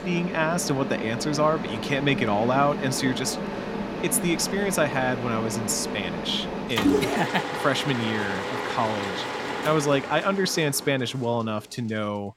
being asked and what the answers are, but you can't make it all out. And so you're just, it's the experience I had when I was in Spanish in freshman year of college. And I was like, I understand Spanish well enough to know